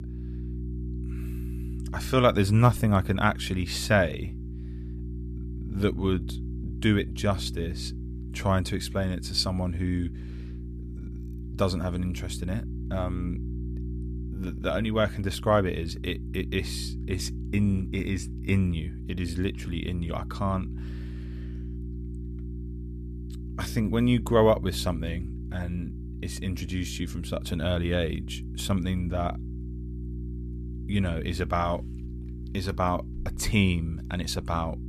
I feel like there's nothing I can actually say that would do it justice. Trying to explain it to someone who doesn't have an interest in it, um, the, the only way I can describe it is it is it, it's, it's in it is in you. It is literally in you. I can't. I think when you grow up with something and it's introduced to you from such an early age, something that you know, is about is about a team, and it's about